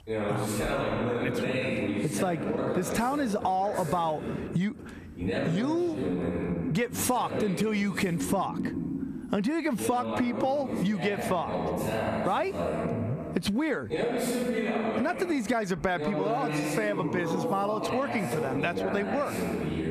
i don't fucking know man it's weird it's like this town is all about you you get fucked until you can fuck until you can fuck people you get fucked right mm-hmm. it's weird and not that these guys are bad people at all it's just they have a business model it's working for them that's what they work